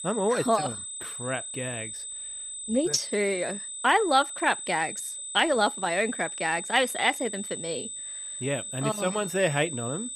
I'm always oh. doing crap gags. Me but, too. I love crap gags. I love my own crap gags. I, I say them for me. Yeah, and oh. if someone's there hating on them,